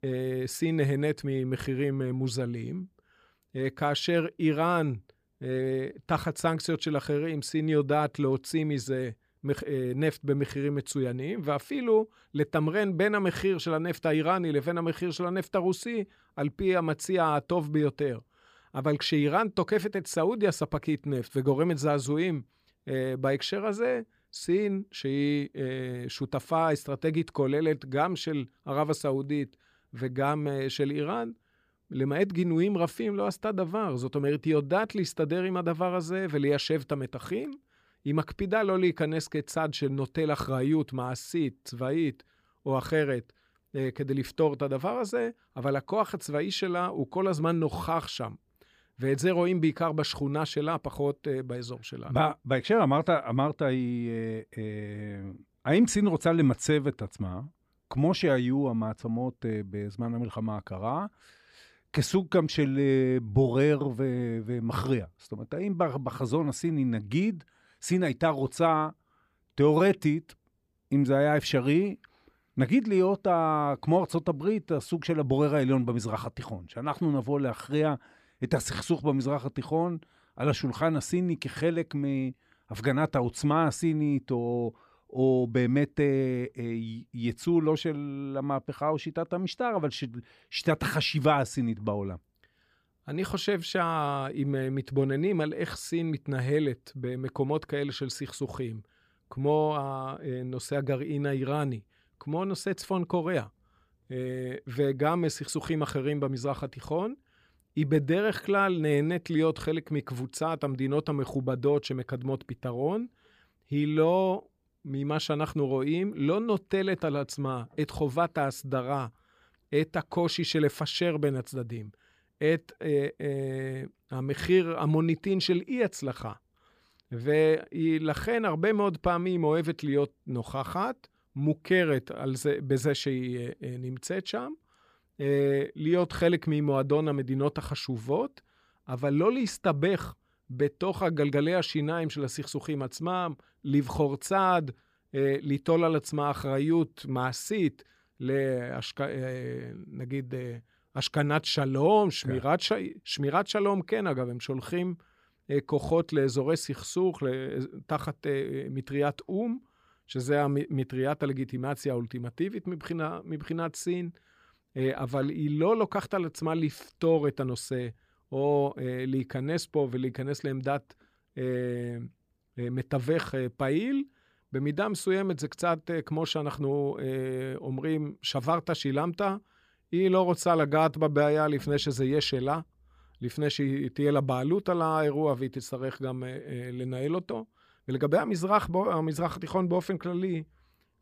סין uh, נהנית ממחירים uh, מוזלים, uh, כאשר איראן, uh, תחת סנקציות של אחרים, סין יודעת להוציא מזה מח- uh, נפט במחירים מצוינים, ואפילו לתמרן בין המחיר של הנפט האיראני לבין המחיר של הנפט הרוסי, על פי המציע הטוב ביותר. אבל כשאיראן תוקפת את סעודיה ספקית נפט וגורמת זעזועים uh, בהקשר הזה, סין, שהיא uh, שותפה אסטרטגית כוללת גם של ערב הסעודית, וגם של איראן, למעט גינויים רפים, לא עשתה דבר. זאת אומרת, היא יודעת להסתדר עם הדבר הזה וליישב את המתחים. היא מקפידה לא להיכנס כצד שנוטל אחריות מעשית, צבאית או אחרת, כדי לפתור את הדבר הזה, אבל הכוח הצבאי שלה הוא כל הזמן נוכח שם. ואת זה רואים בעיקר בשכונה שלה, פחות באזור שלה. ב- בהקשר, אמרת, אמרת האם סין רוצה למצב את עצמה? כמו שהיו המעצמות בזמן המלחמה הקרה, כסוג גם של בורר ומכריע. זאת אומרת, האם בחזון הסיני, נגיד, סין הייתה רוצה, תיאורטית, אם זה היה אפשרי, נגיד להיות ה, כמו ארה״ב, הסוג של הבורר העליון במזרח התיכון. שאנחנו נבוא להכריע את הסכסוך במזרח התיכון על השולחן הסיני כחלק מהפגנת העוצמה הסינית, או... או באמת יצוא לא של המהפכה או שיטת המשטר, אבל שיטת החשיבה הסינית בעולם. אני חושב שאם מתבוננים על איך סין מתנהלת במקומות כאלה של סכסוכים, כמו נושא הגרעין האיראני, כמו נושא צפון קוריאה, וגם סכסוכים אחרים במזרח התיכון, היא בדרך כלל נהנית להיות חלק מקבוצת המדינות המכובדות שמקדמות פתרון. היא לא... ממה שאנחנו רואים, לא נוטלת על עצמה את חובת ההסדרה, את הקושי של לפשר בין הצדדים, את אה, אה, המחיר המוניטין של אי-הצלחה. ולכן, הרבה מאוד פעמים אוהבת להיות נוכחת, מוכרת על זה, בזה שהיא אה, אה, נמצאת שם, אה, להיות חלק ממועדון המדינות החשובות, אבל לא להסתבך. בתוך הגלגלי השיניים של הסכסוכים עצמם, לבחור צעד, אה, ליטול על עצמה אחריות מעשית, להשכ... אה, נגיד, אה, השכנת שלום, okay. שמירת, ש... שמירת שלום, כן, אגב, הם שולחים אה, כוחות לאזורי סכסוך תחת אה, מטריית או"ם, שזה המ... מטריית הלגיטימציה האולטימטיבית מבחינה, מבחינת סין, אה, אבל היא לא לוקחת על עצמה לפתור את הנושא. או אה, להיכנס פה ולהיכנס לעמדת אה, אה, מתווך אה, פעיל. במידה מסוימת זה קצת אה, כמו שאנחנו אה, אומרים, שברת, שילמת. היא לא רוצה לגעת בבעיה לפני שזה יהיה שלה, לפני שהיא תהיה לה בעלות על האירוע והיא תצטרך גם אה, אה, לנהל אותו. ולגבי המזרח, בו, המזרח התיכון באופן כללי,